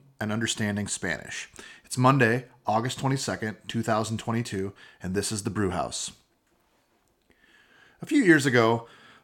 and understanding Spanish. It's Monday, August 22nd, 2022, and this is the Brew House. A few years ago,